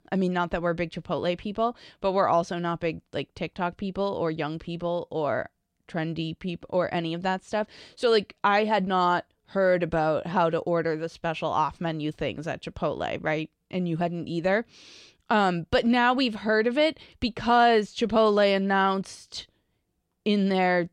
I mean, not that we're big Chipotle people, but we're also not big like TikTok people or young people or trendy people or any of that stuff. So like I had not heard about how to order the special off menu things at Chipotle, right? And you hadn't either. Um, but now we've heard of it because Chipotle announced in their